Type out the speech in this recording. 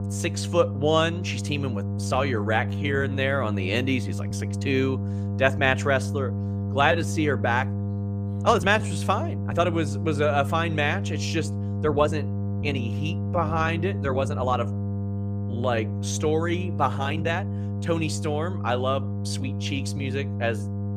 Six foot one. She's teaming with Sawyer Rack here and there on the Indies. He's like six two. Deathmatch wrestler. Glad to see her back. Oh, this match was fine. I thought it was was a fine match. It's just there wasn't any heat behind it. There wasn't a lot of like story behind that. Tony Storm. I love Sweet Cheeks music as